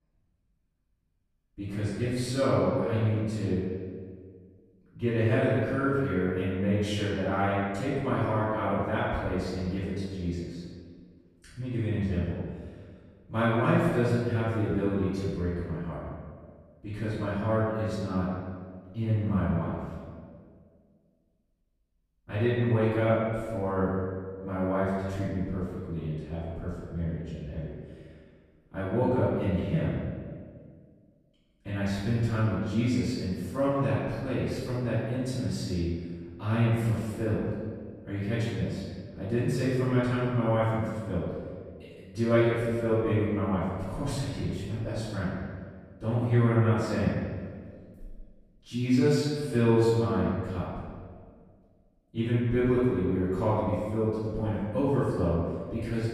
because if so I need to get ahead of the curve here and make sure that I take my heart out of that place and give it to Jesus. Let me give you an example. My wife doesn't have the ability to break my heart because my heart is not in my wife. I didn't wake up for my wife to treat me perfectly and to have a perfect marriage and every I woke up in him. And I spend time with Jesus, and from that place, from that intimacy, I am fulfilled. Are you catching this? I didn't say from my time with my wife, I'm fulfilled. Do I get fulfilled being with my wife? Of course I do. She's my best friend. Don't hear what I'm not saying. Jesus fills my cup. Even biblically, we are called to be filled to the point of overflow because